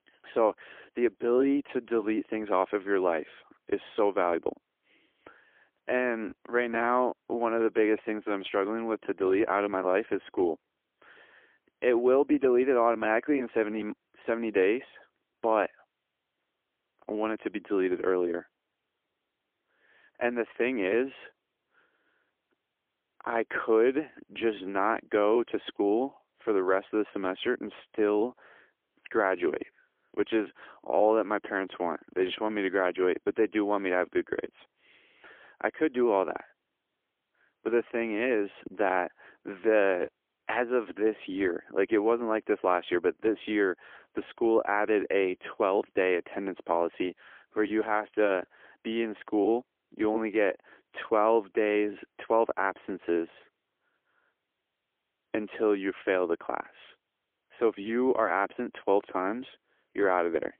So the ability to delete things off of your life is so valuable. And right now, one of the biggest things that I'm struggling with to delete out of my life is school. It will be deleted automatically in 70, 70 days, but. I want it to be deleted earlier. And the thing is, I could just not go to school for the rest of the semester and still graduate, which is all that my parents want. They just want me to graduate, but they do want me to have good grades. I could do all that. But the thing is that the as of this year like it wasn't like this last year but this year the school added a 12 day attendance policy where you have to be in school you only get 12 days 12 absences until you fail the class so if you are absent 12 times you're out of there